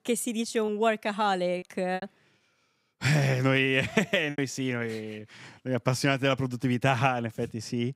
che si dice un workaholic. Eh, noi, eh, noi sì, noi, noi appassionati della produttività, in effetti, sì.